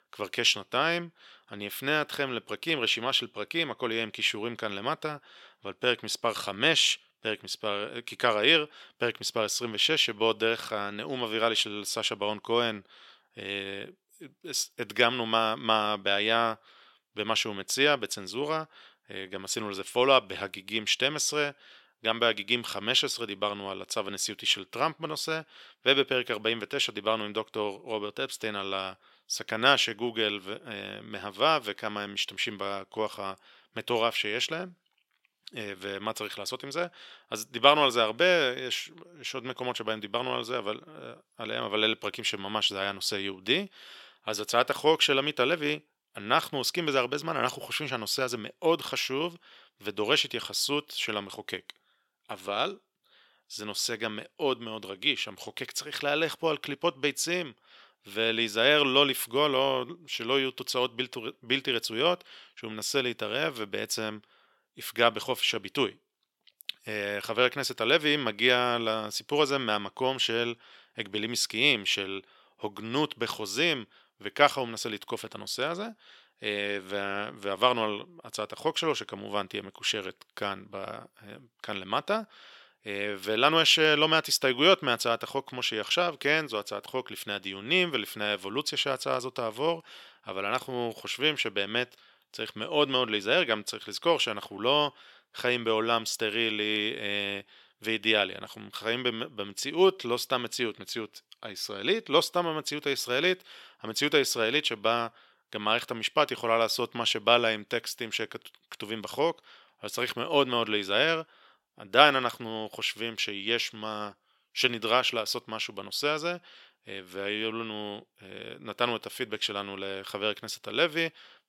כבר כשנתיים. אני אפנה אתכם לפרקים, רשימה של פרקים, הכל יהיה עם קישורים כאן למטה, אבל פרק מספר 5, פרק מספר, כיכר העיר, פרק מספר 26, שבו דרך הנאום הוויראלי של סאשה ברון כהן, הדגמנו אה, אה, מה, מה הבעיה במה שהוא מציע, בצנזורה, אה, גם עשינו לזה פולו-אפ בהגיגים 12. גם בהגיגים 15 דיברנו על הצו הנשיאותי של טראמפ בנושא, ובפרק 49 דיברנו עם דוקטור רוברט אפסטיין על הסכנה שגוגל מהווה, וכמה הם משתמשים בכוח המטורף שיש להם, ומה צריך לעשות עם זה. אז דיברנו על זה הרבה, יש, יש עוד מקומות שבהם דיברנו על זה, אבל, עליהם, אבל אלה פרקים שממש זה היה נושא יהודי. אז הצעת החוק של עמית הלוי, אנחנו עוסקים בזה הרבה זמן, אנחנו חושבים שהנושא הזה מאוד חשוב, ודורש התייחסות של המחוקק. אבל זה נושא גם מאוד מאוד רגיש. המחוקק צריך להלך פה על קליפות ביצים ולהיזהר לא לפגוע, לא, שלא יהיו תוצאות בלתי, בלתי רצויות, שהוא מנסה להתערב ובעצם יפגע בחופש הביטוי. חבר הכנסת הלוי מגיע לסיפור הזה מהמקום של הגבלים עסקיים, של הוגנות בחוזים, וככה הוא מנסה לתקוף את הנושא הזה. ו- ועברנו על הצעת החוק שלו, שכמובן תהיה מקושרת כאן, ב- כאן למטה. ולנו יש לא מעט הסתייגויות מהצעת החוק כמו שהיא עכשיו. כן, זו הצעת חוק לפני הדיונים ולפני האבולוציה שההצעה הזאת תעבור, אבל אנחנו חושבים שבאמת צריך מאוד מאוד להיזהר, גם צריך לזכור שאנחנו לא חיים בעולם סטרילי א- ואידיאלי. אנחנו חיים במציאות, לא סתם מציאות, מציאות הישראלית, לא סתם המציאות הישראלית, המציאות הישראלית שבה... גם מערכת המשפט יכולה לעשות מה שבא לה עם טקסטים שכתובים בחוק, אבל צריך מאוד מאוד להיזהר. עדיין אנחנו חושבים שיש מה שנדרש לעשות משהו בנושא הזה, והיו לנו... נתנו את הפידבק שלנו לחבר הכנסת הלוי,